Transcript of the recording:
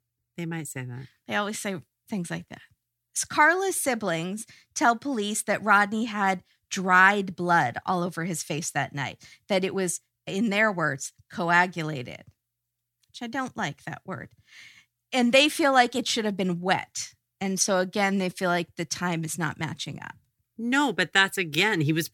They might say that. They always say things like that. So Carla's siblings tell police that Rodney had dried blood all over his face that night. That it was, in their words, coagulated. I don't like that word. And they feel like it should have been wet. And so, again, they feel like the time is not matching up. No, but that's again, he was